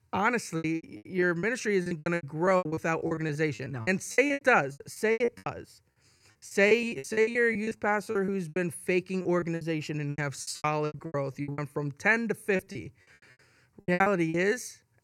Honestly, your ministry isn't going to grow without organization. No. And say it does, say it does. Say say you're a youth pastor who's been faking organization and you have solid growth. You went from 10 to 50. Reality is,